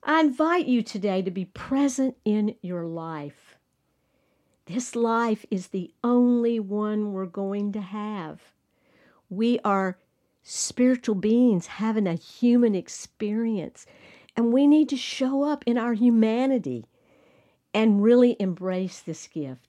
I invite you today to be present in your life. This life is the only one we're going to have. We are spiritual beings having a human experience, and we need to show up in our humanity and really embrace this